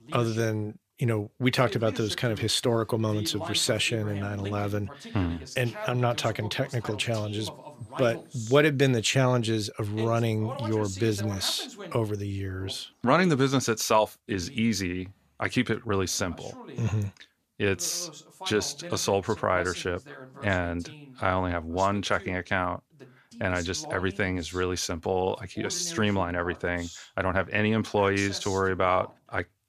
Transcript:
other than, you know, we talked about those kind of historical moments of recession and 9 11? Hmm. And I'm not talking technical challenges, but what have been the challenges of running your business? Over the years, running the business itself is easy. I keep it really simple. Mm-hmm. It's just a sole proprietorship, and I only have one checking account. And I just everything is really simple. I keep I streamline everything. I don't have any employees to worry about. I